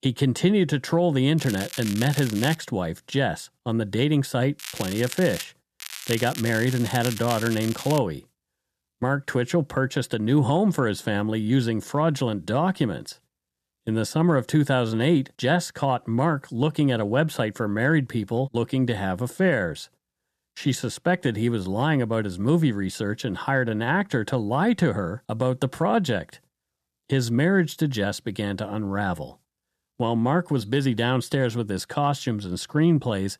He continued to troll the internet and met his next wife, Jess, on the dating site Plenty of Fish. They got married and had a daughter named Chloe. Mark Twitchell purchased a new home for his family using fraudulent documents. In the summer of 2008, Jess caught Mark looking at a website for married people looking to have affairs. She suspected he was lying about his movie research and hired an actor to lie to her about the project. His marriage to Jess began to unravel. While Mark was busy downstairs with his costumes and screenplays,